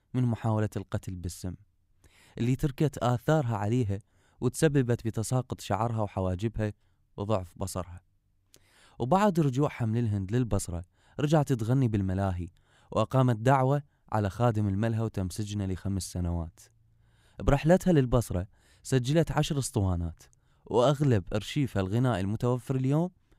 من محاولة القتل بالسم اللي تركت آثارها عليها وتسببت بتساقط شعرها وحواجبها وضعف بصرها وبعد رجوعها من الهند للبصرة رجعت تغني بالملاهي وأقامت دعوة على خادم الملهى وتم سجنها لخمس سنوات برحلتها للبصرة سجلت عشر اسطوانات وأغلب أرشيفها الغناء المتوفر اليوم